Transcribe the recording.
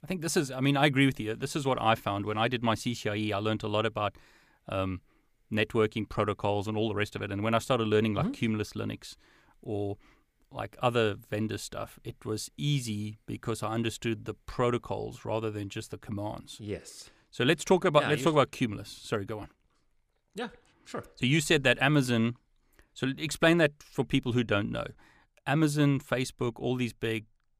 i think this is, i mean, i agree with you. this is what i found when i did my ccie. i learned a lot about um, networking protocols and all the rest of it. and when i started learning, like, mm-hmm. cumulus linux or, like, other vendor stuff, it was easy because i understood the protocols rather than just the commands. yes. so let's talk about, yeah, let's you... talk about cumulus. sorry, go on. yeah, sure. so you said that amazon. so explain that for people who don't know amazon facebook all these big